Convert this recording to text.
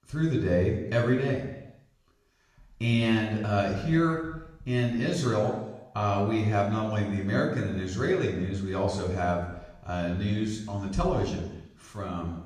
through the day, every day. And uh, here in Israel, uh, we have not only the American and Israeli news, we also have uh, news on the television from